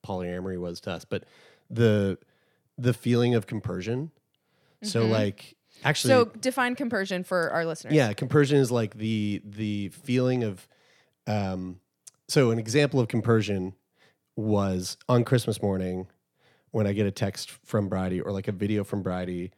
polyamory was to us, but the the feeling of compersion. So mm-hmm. like actually So define compersion for our listeners. Yeah, compersion is like the the feeling of um so, an example of compersion was on Christmas morning when I get a text from Bridie or like a video from Bridie